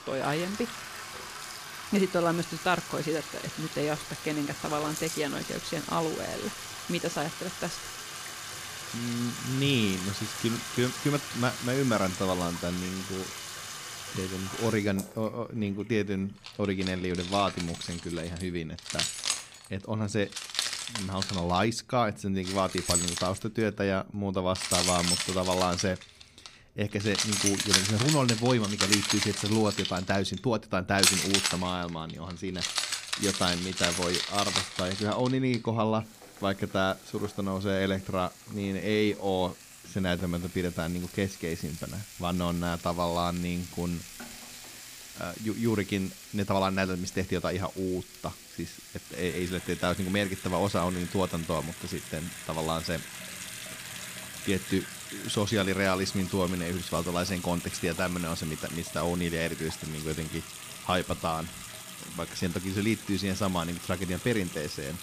toi aiempi. Ja sitten ollaan myös tosi tarkkoja siitä, että, että nyt ei osteta kenenkään tavallaan tekijänoikeuksien alueelle. Mitä sä ajattelet tästä? Mm, niin, no siis kyllä, kyllä, kyllä mä, mä ymmärrän tavallaan tämän niinku, tietyn, niinku niinku tietyn originelliuden vaatimuksen kyllä ihan hyvin, että, että onhan se mä haluan sanoa laiskaa, että se vaatii paljon taustatyötä ja muuta vastaavaa, mutta tavallaan se ehkä se, niin runollinen voima, mikä liittyy siihen, että sä luot jotain täysin, tuot jotain täysin uutta maailmaa, niin onhan siinä jotain, mitä voi arvostaa. Ja kyllä on niin kohdalla, vaikka tämä surusta nousee elektra, niin ei ole se näytelmä, jota pidetään niin keskeisimpänä, vaan ne on nämä tavallaan niin Ju- juurikin ne tavallaan näitä, missä tehtiin jotain ihan uutta. Siis, että ei, ei sille, että täysin niin merkittävä osa on tuotantoa, mutta sitten tavallaan se tietty sosiaalirealismin tuominen yhdysvaltalaiseen kontekstiin ja tämmöinen on se, mitä, mistä O'Neillia erityisesti niin jotenkin haipataan. Vaikka siihen toki se liittyy siihen samaan niin tragedian perinteeseen,